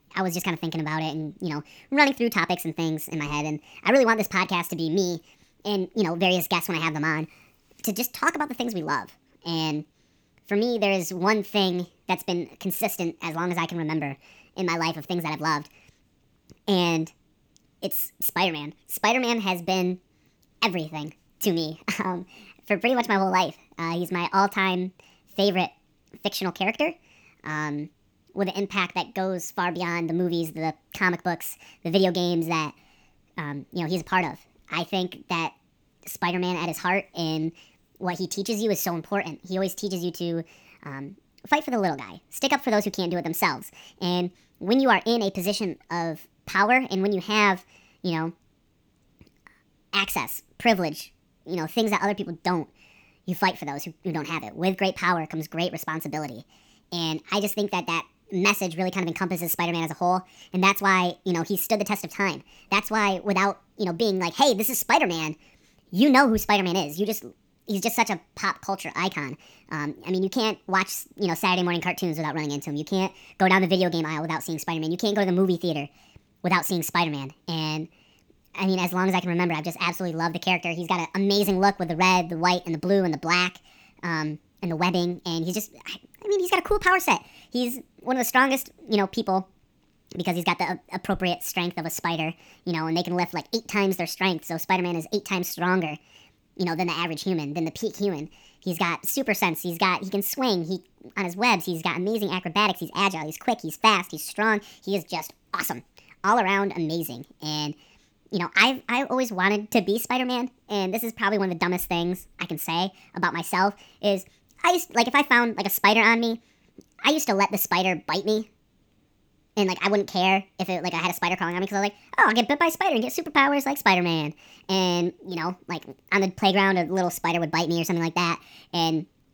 i was just kind of thinking about it and you know running through topics and things in my head and i really want this podcast to be me and you know various guests when i have them on to just talk about the things we love and for me, there is one thing that's been consistent as long as I can remember in my life of things that I've loved. And it's Spider Man. Spider Man has been everything to me um, for pretty much my whole life. Uh, he's my all time favorite fictional character. Um, with an impact that goes far beyond the movies the comic books the video games that um, you know he's a part of i think that spider-man at his heart and what he teaches you is so important he always teaches you to um, fight for the little guy stick up for those who can't do it themselves and when you are in a position of power and when you have you know, access, privilege, you know, things that other people don't, you fight for those who, who don't have it. With great power comes great responsibility. And I just think that that message really kind of encompasses Spider Man as a whole. And that's why, you know, he stood the test of time. That's why, without, you know, being like, hey, this is Spider Man, you know who Spider Man is. You just. He's just such a pop culture icon. Um, I mean, you can't watch, you know, Saturday morning cartoons without running into him. You can't go down the video game aisle without seeing Spider Man. You can't go to the movie theater without seeing Spider Man. And I mean, as long as I can remember, I've just absolutely loved the character. He's got an amazing look with the red, the white, and the blue, and the black, um, and the webbing. And he's just, I, I mean, he's got a cool power set. He's one of the strongest, you know, people because he's got the uh, appropriate strength of a spider, you know, and they can lift like 8 times their strength. So Spider-Man is 8 times stronger, you know, than the average human, than the peak human. He's got super sense, he's got he can swing, he on his webs, he's got amazing acrobatics, he's agile, he's quick, he's fast, he's strong. He is just awesome. All around amazing and you know i've i always wanted to be spider-man and this is probably one of the dumbest things i can say about myself is i used like if i found like a spider on me i used to let the spider bite me and like i wouldn't care if it like i had a spider crawling on me because i was like oh i'll get bit by a spider and get superpowers like spider-man and you know like on the playground, a little spider would bite me or something like that, and